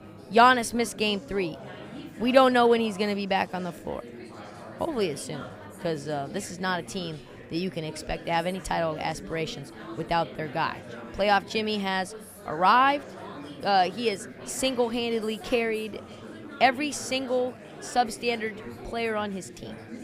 Giannis missed game three. We don't know when he's going to be back on the floor. Hopefully, it's soon because uh, this is not a team that you can expect to have any title aspirations without their guy. Playoff Jimmy has arrived. Uh, he has single handedly carried every single substandard player on his team.